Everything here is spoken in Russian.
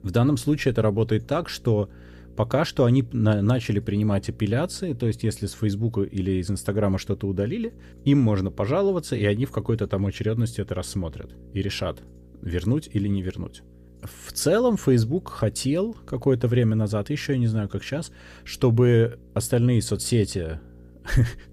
В данном случае это работает так, что пока что они на- начали принимать апелляции, то есть если с Фейсбука или из Инстаграма что-то удалили, им можно пожаловаться, и они в какой-то там очередности это рассмотрят и решат вернуть или не вернуть. В целом, Facebook хотел какое-то время назад, еще я не знаю как сейчас, чтобы остальные соцсети,